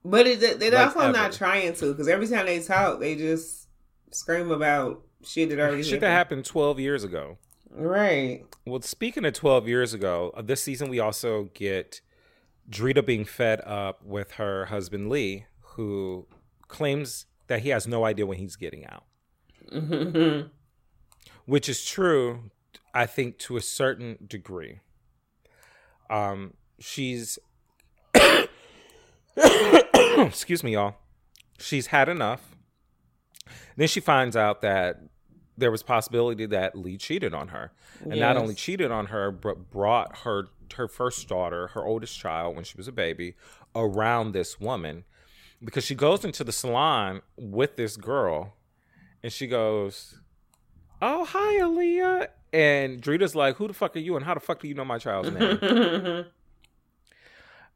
But it, they're definitely like not trying to because every time they talk, they just scream about shit that already shit happened 12 years ago. Right. Well, speaking of 12 years ago, this season we also get Drita being fed up with her husband Lee, who claims that he has no idea when he's getting out. Mm-hmm. Which is true, I think, to a certain degree. Um, she's. Excuse me, y'all. She's had enough. And then she finds out that there was possibility that Lee cheated on her, and yes. not only cheated on her, but brought her her first daughter, her oldest child, when she was a baby, around this woman, because she goes into the salon with this girl, and she goes, "Oh, hi, Aaliyah." And Drita's like, "Who the fuck are you, and how the fuck do you know my child's name?"